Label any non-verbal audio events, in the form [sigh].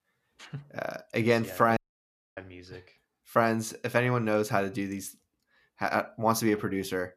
again, [laughs] yeah, friends. Sad music. Friends, if anyone knows how to do these, ha- wants to be a producer,